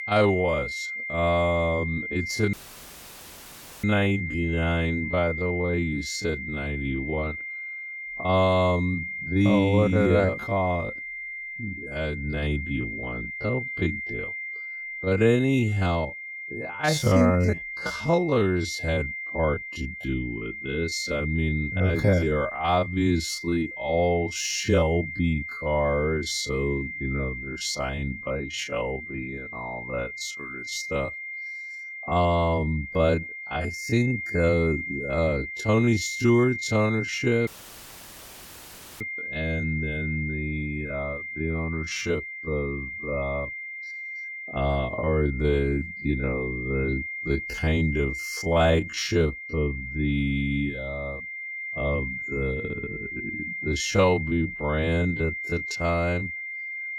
I was. Um, it's a 99, by the way. You said 91. Um, the, oh, what did I call it? Uh, 91 do no big deal but anyhow i Sorry. think the colors had part to do with this i mean okay. like they're obviously all shelby cars so you know they're signed by shelby and all that sort of stuff um but i think uh, uh tony stewart's ownership and then the uh the ownership of uh, uh or the you know the the kind of flagship of the uh of the the shelby brand at the time